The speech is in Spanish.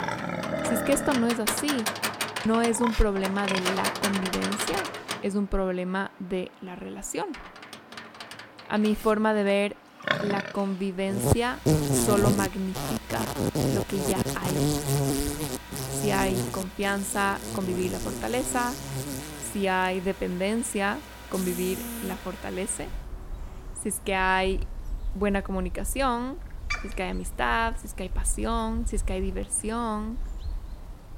Si es que esto no es así, no es un problema de la convivencia, es un problema de la relación. A mi forma de ver, la convivencia solo magnifica lo que ya hay. Si hay confianza, convivir la fortaleza. Si hay dependencia, convivir la fortalece. Si es que hay... Buena comunicación, si es que hay amistad, si es que hay pasión, si es que hay diversión,